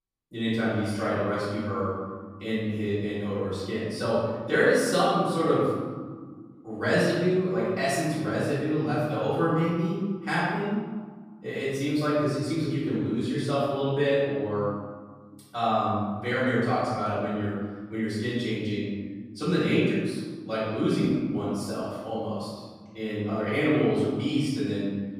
Anytime he's tried to rescue her in his in Hodor skin, so there is some sort of residue like essence residue left over maybe happening it, it seems like because it seems like you can lose yourself a little bit or um veramir talks about it when you're when you're skin changing some of the dangers like losing oneself almost in other animals or beasts, and then